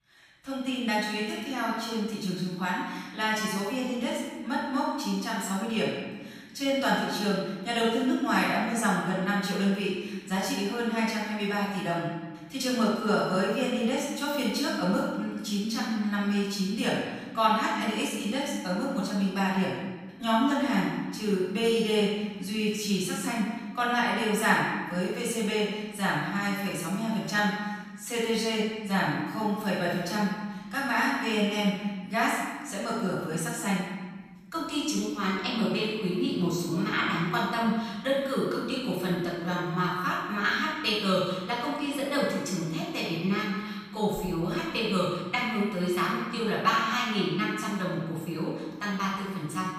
Thông tin đáng chú ý tiếp theo trên thị trường chứng khoán là chỉ số VN Index mất mốc 960 điểm. Trên toàn thị trường, nhà đầu tư nước ngoài đã mua dòng gần 5 triệu đơn vị, giá trị hơn 223 tỷ đồng. Thị trường mở cửa với VN Index chốt phiên trước ở mức 959 điểm, còn HNX Index ở mức 103 điểm. Nhóm ngân hàng trừ BID duy trì sắc xanh, còn lại đều giảm với VCB giảm 2,62%, CTG giảm 0,7%. Các mã VNM, GAS sẽ mở cửa với sắc xanh. Công ty chứng khoán MB khuyến nghị một số mã đáng quan tâm, đơn cử công ty cổ phần tập đoàn Hòa Phát mã HPG là công ty dẫn đầu thị trường thép tại Việt Nam. Cổ phiếu HPG đang hướng tới giá mục tiêu là 32.500 đồng một cổ phiếu, tăng 34%.